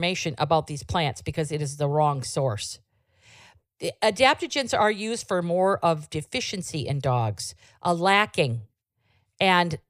about these plants because it is the wrong source the adaptogens are used for more of deficiency in dogs a lacking and